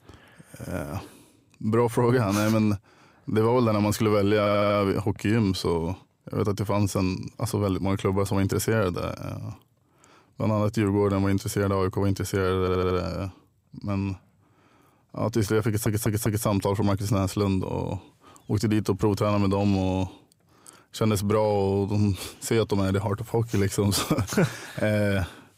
Bra fråga. Nej, men det var väl när man skulle välja hockeygym. Så jag vet att det fanns en, alltså väldigt många klubbar som var intresserade. Eh, bland annat Djurgården var intresserade. AIK var intresserade. Jag fick ett samtal från Markus Näslund och åkte dit och provtränade med dem. Det kändes bra och de ser att de är the heart of hockey. Liksom,